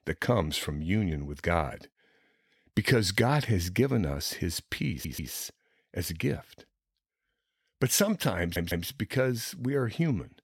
that comes from union with god. Because God has given us His peace as a gift. But sometimes, because we are human,